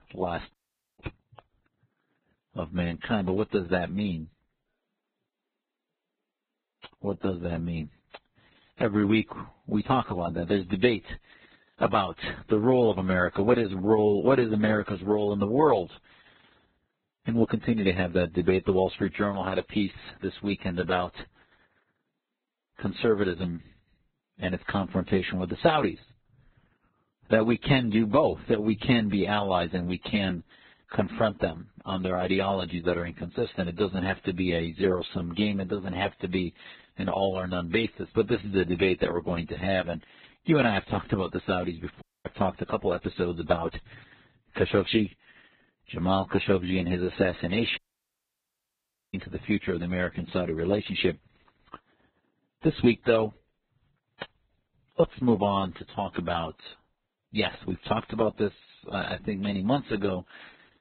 last hope of mankind but what does that mean what does that mean every week we talk about that there's debate about the role of america what is role what is america's role in the world and we'll continue to have that debate the wall street journal had a piece this weekend about conservatism and its confrontation with the saudis that we can do both that we can be allies and we can Confront them on their ideologies that are inconsistent. It doesn't have to be a zero sum game. It doesn't have to be an all or none basis. But this is a debate that we're going to have. And you and I have talked about the Saudis before. I've talked a couple episodes about Khashoggi, Jamal Khashoggi, and his assassination mean to the future of the American Saudi relationship. This week, though, let's move on to talk about yes, we've talked about this, uh, I think, many months ago